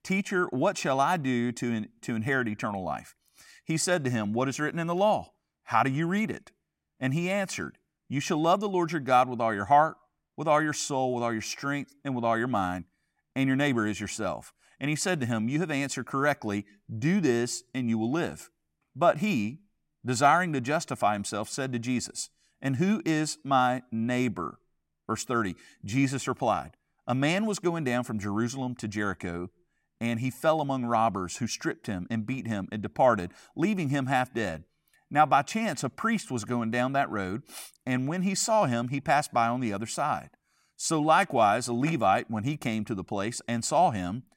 Teacher, what shall I do to, in- to inherit eternal life? He said to him, What is written in the law? How do you read it? And he answered, You shall love the Lord your God with all your heart, with all your soul, with all your strength, and with all your mind, and your neighbor is yourself. And he said to him, You have answered correctly, do this, and you will live. But he, desiring to justify himself, said to Jesus, And who is my neighbor? Verse 30. Jesus replied, a man was going down from Jerusalem to Jericho, and he fell among robbers who stripped him and beat him and departed, leaving him half dead. Now, by chance, a priest was going down that road, and when he saw him, he passed by on the other side. So, likewise, a Levite, when he came to the place and saw him,